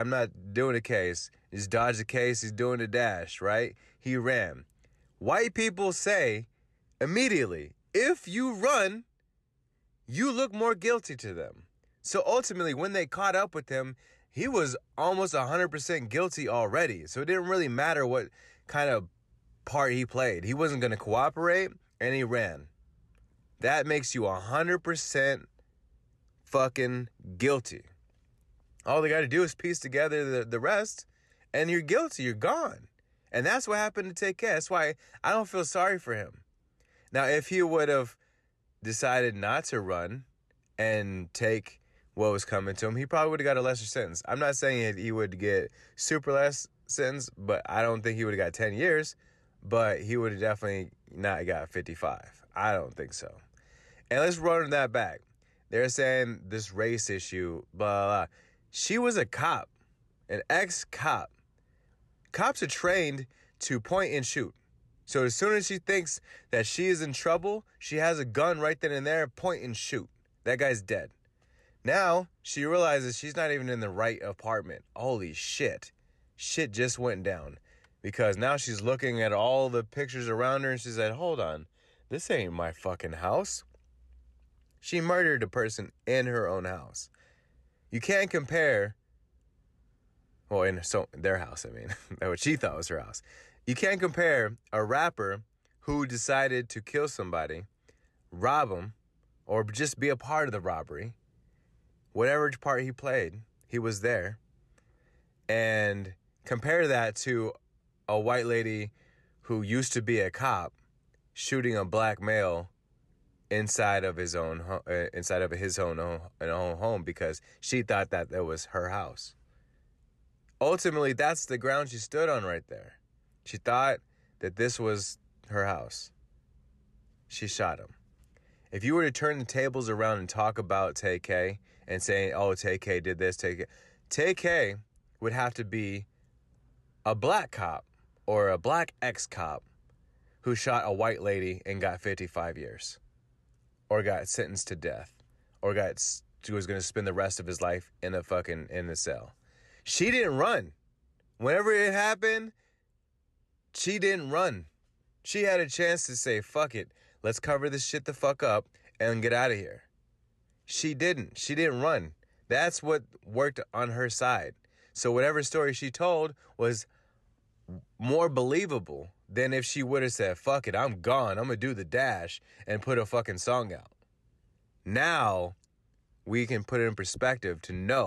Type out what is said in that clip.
I'm not doing a case. He's dodge the case. He's doing the dash, right? He ran. White people say immediately if you run, you look more guilty to them. So ultimately, when they caught up with him, he was almost 100% guilty already so it didn't really matter what kind of part he played he wasn't going to cooperate and he ran that makes you 100% fucking guilty all they gotta do is piece together the, the rest and you're guilty you're gone and that's what happened to take care. that's why i don't feel sorry for him now if he would have decided not to run and take what was coming to him, he probably would have got a lesser sentence. I'm not saying that he would get super less sentence, but I don't think he would have got 10 years, but he would have definitely not got 55. I don't think so. And let's run that back. They're saying this race issue, but blah, blah, blah. she was a cop, an ex cop. Cops are trained to point and shoot. So as soon as she thinks that she is in trouble, she has a gun right then and there point and shoot. That guy's dead. Now she realizes she's not even in the right apartment. Holy shit. Shit just went down. Because now she's looking at all the pictures around her and she's like, hold on. This ain't my fucking house. She murdered a person in her own house. You can't compare, well, in their house, I mean, what she thought was her house. You can't compare a rapper who decided to kill somebody, rob them, or just be a part of the robbery. Whatever part he played, he was there. And compare that to a white lady who used to be a cop shooting a black male inside of his own, inside of his own, own, own home because she thought that that was her house. Ultimately, that's the ground she stood on right there. She thought that this was her house. She shot him. If you were to turn the tables around and talk about TK and saying, "Oh, TK did this," take it. TK would have to be a black cop or a black ex-cop who shot a white lady and got fifty-five years, or got sentenced to death, or got she was going to spend the rest of his life in a fucking in the cell. She didn't run. Whenever it happened, she didn't run. She had a chance to say, "Fuck it." Let's cover this shit the fuck up and get out of here. She didn't. She didn't run. That's what worked on her side. So whatever story she told was more believable than if she would have said, "Fuck it, I'm gone. I'm going to do the dash and put a fucking song out." Now, we can put it in perspective to